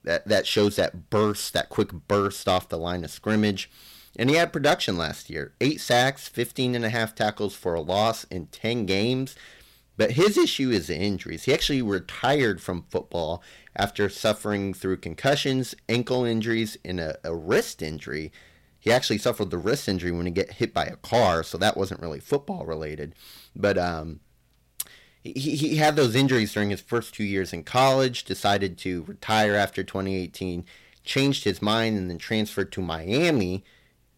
that shows that burst, that quick burst off the line of scrimmage. And he had production last year. Eight sacks, 15-and-a-half tackles for a loss in 10 games but his issue is injuries. he actually retired from football after suffering through concussions, ankle injuries, and a, a wrist injury. he actually suffered the wrist injury when he got hit by a car, so that wasn't really football-related. but um, he, he had those injuries during his first two years in college, decided to retire after 2018, changed his mind, and then transferred to miami.